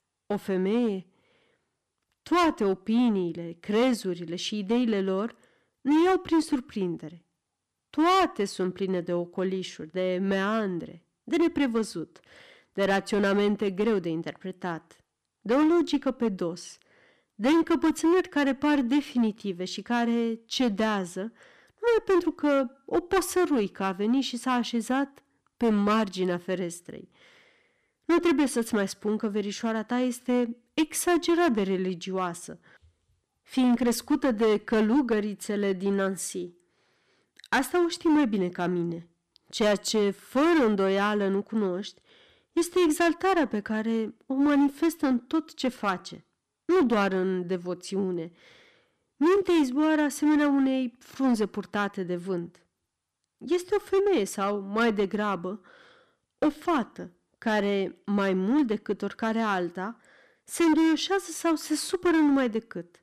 o femeie? Toate opiniile, crezurile și ideile lor ne iau prin surprindere. Toate sunt pline de ocolișuri, de meandre, de neprevăzut, de raționamente greu de interpretat, de o logică pe dos, de încăpățânări care par definitive și care cedează numai pentru că o posăruică a venit și s-a așezat pe marginea ferestrei. Nu trebuie să-ți mai spun că verișoara ta este exagerat de religioasă, fiind crescută de călugărițele din Ansi. Asta o știi mai bine ca mine, Ceea ce fără îndoială nu cunoști este exaltarea pe care o manifestă în tot ce face, nu doar în devoțiune. Mintea izboară asemenea unei frunze purtate de vânt. Este o femeie sau, mai degrabă, o fată care, mai mult decât oricare alta, se îndoișează sau se supără numai decât,